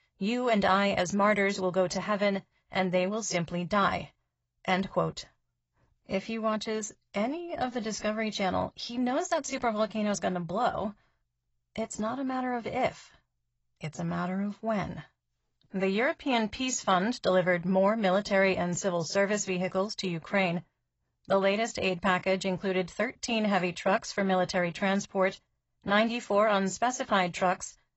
You and I as martyrs will go to heaven, and they will simply die." End quote. If he watches any of the Discovery Channel, he knows that supervolcano is going to blow. It's not a matter of if, it's a matter of when. The European Peace Fund delivered more military and civil service vehicles to Ukraine. The latest aid package included 13 heavy trucks for military transport, 94 unspecified trucks,